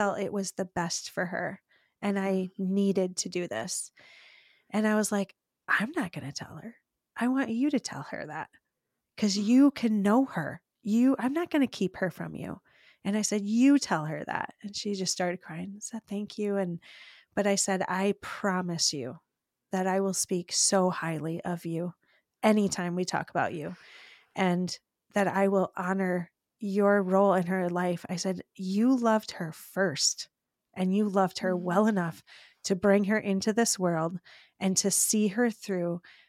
it was the best for her and i needed to do this and i was like i'm not going to tell her i want you to tell her that cuz you can know her you i'm not going to keep her from you and i said you tell her that and she just started crying and said thank you and but i said i promise you that i will speak so highly of you anytime we talk about you and that i will honor your role in her life i said you loved her first and you loved her well enough to bring her into this world and to see her through